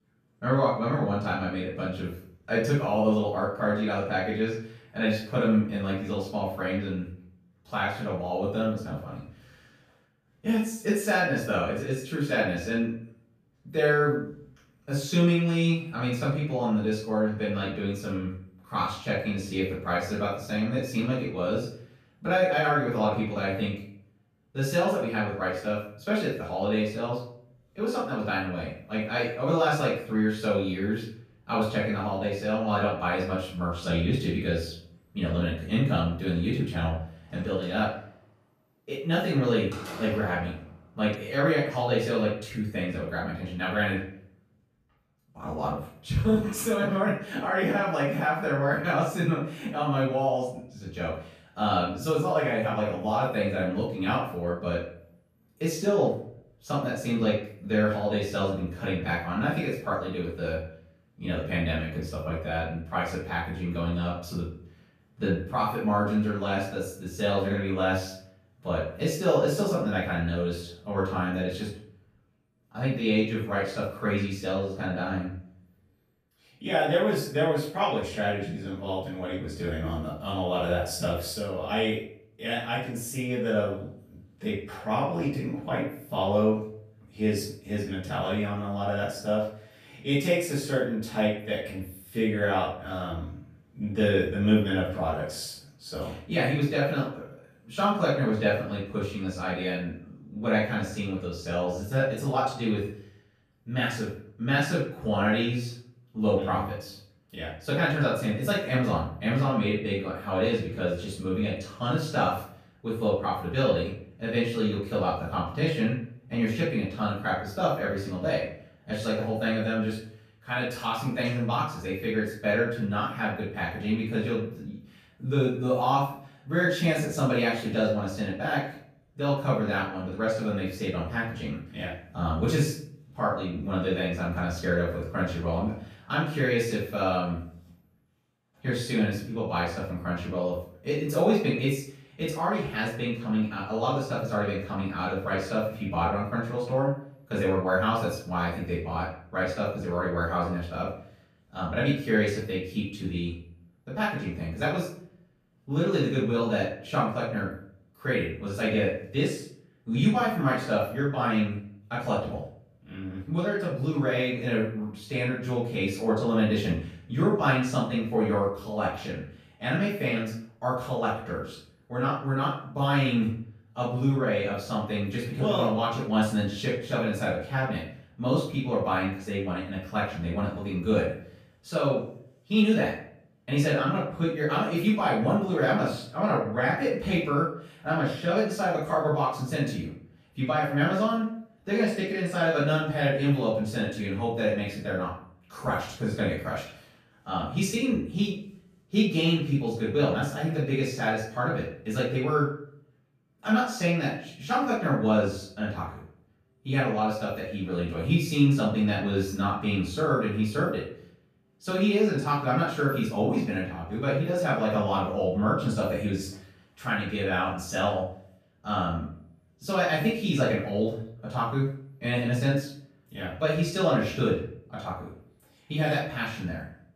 i remember one time i made a bunch of i took all those little art cards you get out of the packages and i just put them in like these little small frames and plastered a wall with them it was kind of funny yeah it's it's sadness though It's it's true sadness and they're assumingly i mean some people on the discord have been like doing some cross-checking to see if the prices are about the same that seemed like it was but I, I argue with a lot of people that i think the sales that we have with right stuff especially at the holiday sales it was something that was dying away like i over the last like three or so years i was checking the holiday sale and while i don't buy as much merch as i used to because you know limited income doing the youtube channel and building it up it nothing really like grabbed me like every holiday sale was like two things that would grab my attention now granted a lot of junk. So i already already have like half their warehouse in the, on my walls. It's a joke. Um so it's not like I have like a lot of things that I'm looking out for, but it's still something that seems like their holiday sales have been cutting back on. And I think it's partly due with the you know the pandemic and stuff like that and price of packaging going up. So the the profit margins are less, that's the sales are going to be less, but it's still it's still something that I kind of noticed over time that it's just I think the age of right stuff crazy sells is kind of dying. Yeah, there was there was probably strategies involved in what he was doing on the, on a lot of that stuff. So I I can see that a they probably didn't quite follow his his mentality on a lot of that stuff. It takes a certain type that can figure out um, the the movement of products. So Yeah, he was definitely Sean Kleckner was definitely pushing this idea. And what I kind of seen with those sales, is it's, a, it's a lot to do with massive, massive quantities, low mm, profits. Yeah. So it kind of turns out the same. It's like Amazon. Amazon made it big how it is because it's just moving a ton of stuff with low profitability. Eventually, you'll kill out the competition and you're shipping a ton of crap of stuff every single day. It's just like the whole thing of them just kind of tossing things in boxes. They figure it's better to not have good packaging because you'll. The, the off rare chance that somebody actually does want to send it back, they'll cover that one. But the rest of them, they've saved on packaging. Yeah, um, which is partly one of the things I'm kind of scared of with Crunchyroll. I'm I'm curious if um, here soon, if some people buy stuff from Crunchyroll. If it, it's always been, it's it's already has been coming out. A lot of the stuff has already been coming out of Right Stuff. If you bought it on Crunchyroll Store, because they were warehouse, that's why I think they bought Right Stuff because they were already warehousing their stuff. Um, but I'd be curious if they keep to the the packaging thing because that was. Literally, the goodwill that Sean Kleckner created was this idea: that this, you buy from Right Stuff, you're buying a collectible. Mm. Whether it's a Blu-ray in a standard jewel case or it's a limited edition, you're buying something for your collection. Anime fans are collectors. We're not we're not buying a Blu-ray of something just because well, we want to watch it once and then sh- shove it inside of a cabinet. Most people are buying because they want it in a collection. They want it looking good. So he knew that. And he said, "I'm gonna put your. I'm If you buy one Blu-ray, I'm gonna I'm gonna wrap it in paper and I'm gonna shove it inside of a cardboard box and send it to you. If you buy it from Amazon, they're gonna stick it inside of a non-padded envelope and send it to you and hope that it makes it there not crushed because it's gonna get crushed. Um, He's seen he he gained people's goodwill and that's I think the biggest saddest part of it is like they were. I'm not saying that Sean Kleckner was an otaku. He had a lot of stuff that he really enjoyed. He's seen something that was not being served and he served it." So he is an otaku. I'm not sure if he's always been an otaku, but he does have like a lot of old merch and stuff that he was trying to give out and sell. Um, so I, I think he's like an old otaku in, in a sense. Yeah, but he still understood otaku. He had and, that passion there,